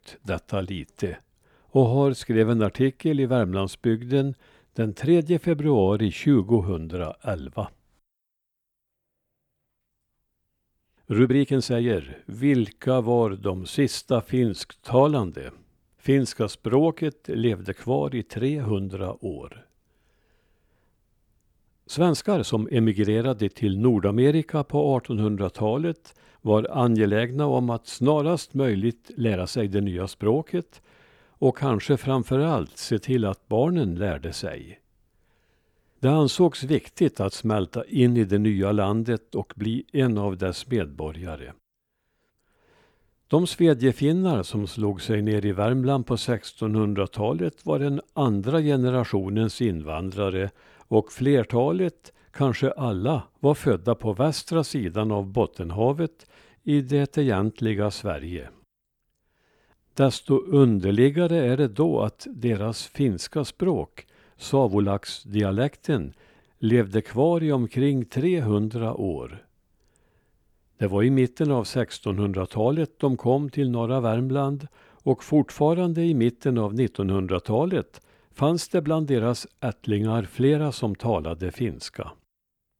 detta lite. Och har skrivit en artikel i Värmlandsbygden den 3 februari 2011. Rubriken säger ”Vilka var de sista finsktalande?” Finska språket levde kvar i 300 år. Svenskar som emigrerade till Nordamerika på 1800-talet var angelägna om att snarast möjligt lära sig det nya språket och kanske framförallt se till att barnen lärde sig. Det ansågs viktigt att smälta in i det nya landet och bli en av dess medborgare. De svedjefinnar som slog sig ner i Värmland på 1600-talet var den andra generationens invandrare. och Flertalet, kanske alla, var födda på västra sidan av Bottenhavet i det egentliga Sverige desto underligare är det då att deras finska språk, Savolaxdialekten, levde kvar i omkring 300 år. Det var i mitten av 1600-talet de kom till norra Värmland och fortfarande i mitten av 1900-talet fanns det bland deras ättlingar flera som talade finska.